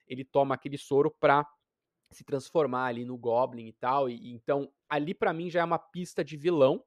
ele toma aquele soro para se transformar ali no Goblin e tal e então ali para mim já é uma pista de vilão